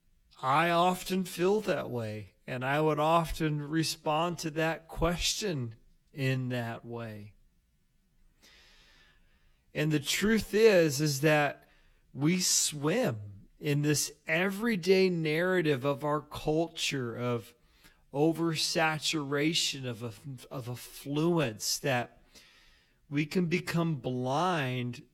I often feel that way. And I would often respond to that question in that way. And the truth is, is that we swim in this everyday narrative of our culture of oversaturation, of affluence, that we can become blind.